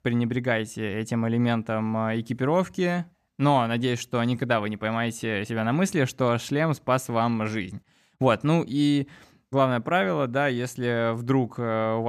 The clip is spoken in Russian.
пренебрегайте этим элементом экипировки, но надеюсь, что никогда вы не поймаете себя на мысли, что шлем спас вам жизнь. Вот, ну и главное правило, да, если вдруг у